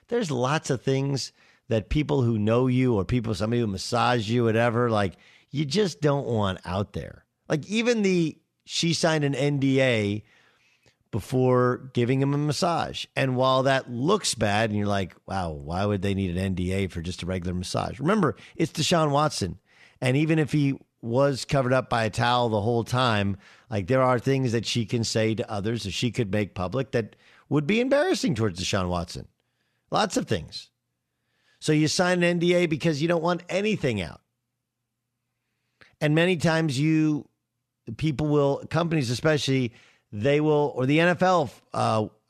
there's lots of things that people who know you or people somebody who massage you whatever like you just don't want out there. Like even the she signed an NDA before giving him a massage. And while that looks bad, and you're like, wow, why would they need an NDA for just a regular massage? Remember, it's Deshaun Watson. And even if he was covered up by a towel the whole time, like there are things that she can say to others that she could make public that would be embarrassing towards Deshaun Watson. Lots of things. So you sign an NDA because you don't want anything out. And many times, you, people will, companies especially, they will or the nfl uh,